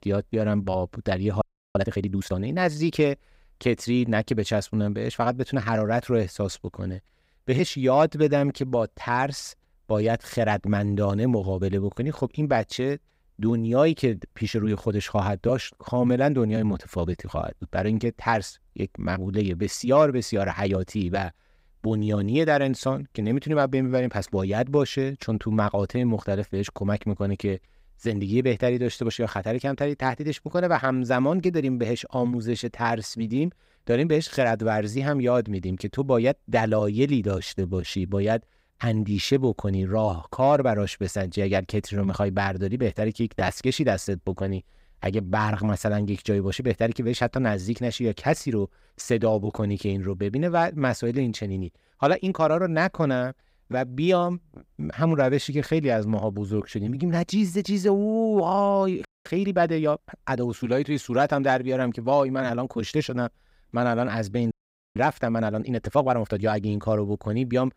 بیارم با در یه حالت خیلی دوستانه نزدیک کتری نه که بچسبونم بهش فقط بتونه حرارت رو احساس بکنه بهش یاد بدم که با ترس باید خردمندانه مقابله بکنی خب این بچه دنیایی که پیش روی خودش خواهد داشت کاملا دنیای متفاوتی خواهد بود برای اینکه ترس یک مقوله بسیار بسیار حیاتی و بنیانی در انسان که نمیتونیم بعد ببریم پس باید باشه چون تو مقاطع مختلف بهش کمک میکنه که زندگی بهتری داشته باشه یا خطر کمتری تهدیدش بکنه و همزمان که داریم بهش آموزش ترس میدیم داریم بهش ورزی هم یاد میدیم که تو باید دلایلی داشته باشی باید اندیشه بکنی راه کار براش بسنجی اگر کتری رو میخوای برداری بهتره که یک دستکشی دستت بکنی اگه برق مثلا یک جایی باشه بهتره که بهش حتی نزدیک نشی یا کسی رو صدا بکنی که این رو ببینه و مسائل این چنینی حالا این کارا رو نکنم و بیام همون روشی که خیلی از ماها بزرگ شدیم میگیم نه چیز چیز او خیلی بده یا ادا اصولای توی صورت هم در بیارم که وای من الان کشته شدم من الان از بین رفتم من الان این اتفاق برام افتاد یا اگه این کارو بکنی بیام